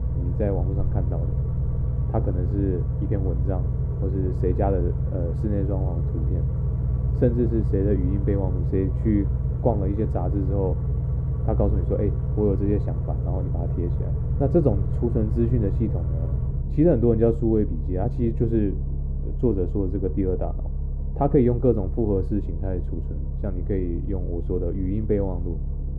，你在网络上看到的，它可能是一篇文章或是谁家的呃室内装潢的图片。甚至是谁的语音备忘录，谁去逛了一些杂志之后，他告诉你说：“哎，我有这些想法。”然后你把它贴起来。那这种储存资讯的系统呢，其实很多人叫数位笔记，它其实就是作者说的这个第二大脑。它可以用各种复合式形态储存，像你可以用我说的语音备忘录，